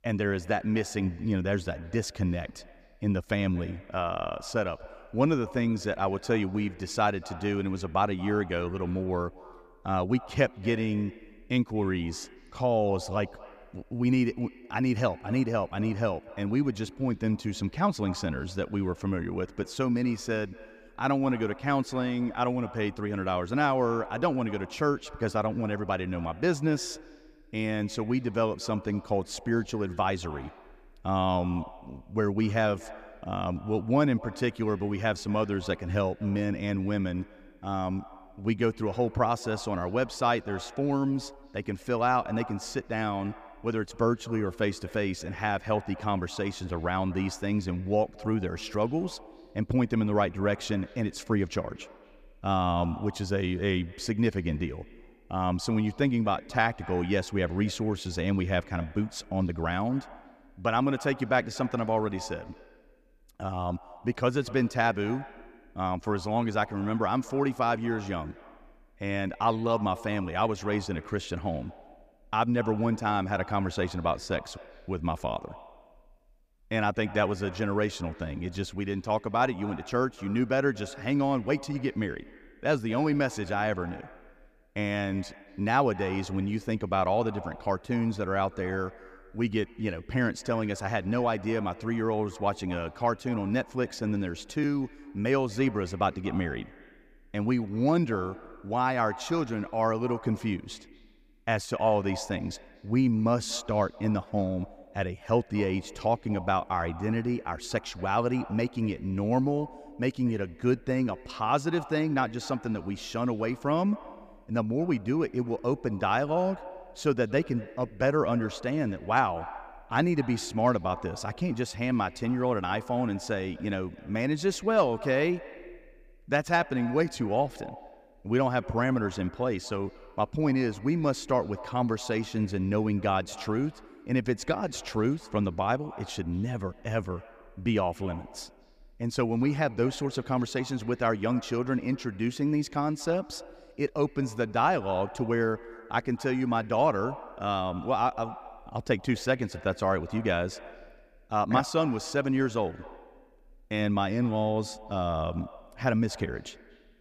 and there is that missing. You know, there's that disconnect in the family uh, setup. One of the things that I will tell you, we've decided to do, and it was about a year ago, a little more. Uh, we kept getting inquiries, calls like, "We need. I need help. I need help. I need help," and we would just point them to some counseling centers that we were familiar with. But so many said. I don't want to go to counseling. I don't want to pay three hundred dollars an hour. I don't want to go to church because I don't want everybody to know my business. And so we developed something called spiritual advisory, um, where we have um, well one in particular, but we have some others that can help men and women. Um, we go through a whole process on our website. There's forms they can fill out and they can sit down, whether it's virtually or face to face, and have healthy conversations around these things and walk through their struggles. And point them in the right direction, and it's free of charge, um, which is a, a significant deal. Um, so, when you're thinking about tactical, yes, we have resources and we have kind of boots on the ground, but I'm going to take you back to something I've already said. Um, because it's been taboo um, for as long as I can remember, I'm 45 years young and I love my family. I was raised in a Christian home. I've never one time had a conversation about sex with my father and i think that was a generational thing it just we didn't talk about it you went to church you knew better just hang on wait till you get married that was the only message i ever knew. and nowadays when you think about all the different cartoons that are out there we get you know parents telling us i had no idea my three year old was watching a cartoon on netflix and then there's two male zebras about to get married and we wonder why our children are a little confused as to all of these things we must start in the home. At a healthy age, talking about our identity, our sexuality, making it normal, making it a good thing, a positive thing, not just something that we shun away from. And the more we do it, it will open dialogue so that they can better understand that, wow, I need to be smart about this. I can't just hand my 10 year old an iPhone and say, you know, manage this well, okay? That's happening way too often. We don't have parameters in place. So, my point is, we must start with conversations and knowing God's truth. And if it's God's truth from the Bible, it should never, ever be off limits. And so when we have those sorts of conversations with our young children, introducing these concepts, it opens the dialogue to where I can tell you my daughter. Um, well, I, I'll, I'll take two seconds if that's all right with you guys. Uh, my son was seven years old, and my in laws um, had a miscarriage.